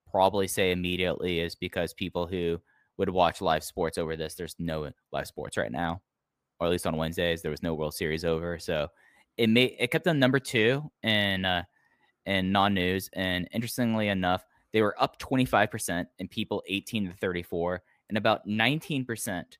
probably say immediately is because people who would watch live sports over this there's no live sports right now or at least on Wednesdays there was no World Series over so it may, it kept on number two in uh, in non-news and interestingly enough they were up 25 percent in people 18 to 34 and about